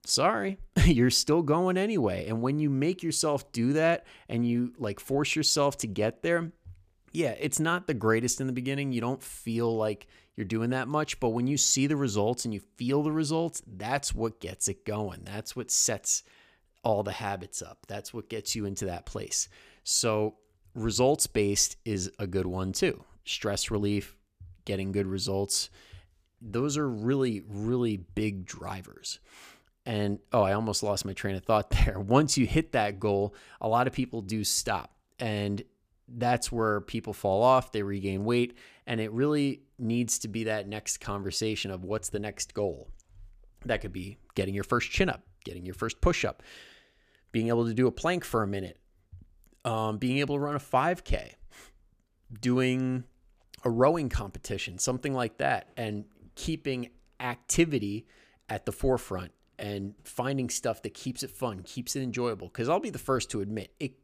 Sorry, you're still going anyway. And when you make yourself do that and you like force yourself to get there, yeah, it's not the greatest in the beginning. You don't feel like you're doing that much. But when you see the results and you feel the results, that's what gets it going. That's what sets all the habits up. That's what gets you into that place. So, results based is a good one too. Stress relief, getting good results, those are really, really big drivers. And oh, I almost lost my train of thought there. Once you hit that goal, a lot of people do stop. And that's where people fall off, they regain weight. And it really needs to be that next conversation of what's the next goal? That could be getting your first chin up, getting your first push up, being able to do a plank for a minute, um, being able to run a 5K, doing a rowing competition, something like that, and keeping activity at the forefront and finding stuff that keeps it fun, keeps it enjoyable cuz I'll be the first to admit it